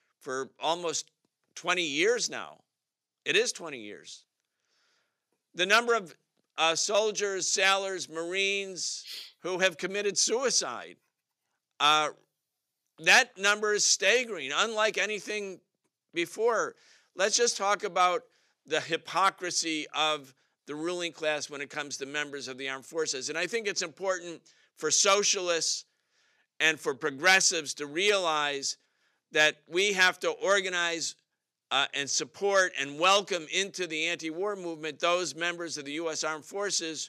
for almost 20 years now. It is 20 years. The number of uh, soldiers, sailors, Marines who have committed suicide, uh, that number is staggering, unlike anything before. Let's just talk about the hypocrisy of. The ruling class, when it comes to members of the armed forces. And I think it's important for socialists and for progressives to realize that we have to organize uh, and support and welcome into the anti war movement those members of the U.S. armed forces